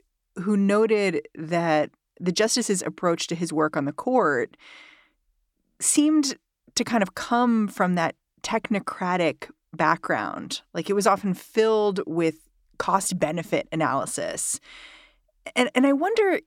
who noted that the justice's approach to his work on the court seemed to kind of come from that technocratic background. Like it was often filled with. Cost-benefit analysis. And, and I wonder